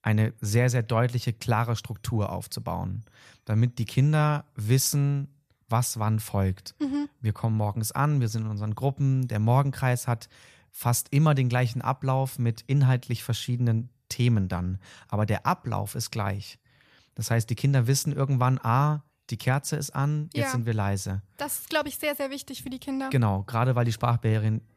eine sehr, sehr deutliche, klare Struktur aufzubauen, damit die Kinder wissen, was wann folgt. Mhm. Wir kommen morgens an, wir sind in unseren Gruppen, der Morgenkreis hat fast immer den gleichen Ablauf mit inhaltlich verschiedenen Themen dann. Aber der Ablauf ist gleich. Das heißt, die Kinder wissen irgendwann, ah, die Kerze ist an, jetzt ja. sind wir leise. Das ist, glaube ich, sehr, sehr wichtig für die Kinder. Genau, gerade weil die Sprachbärin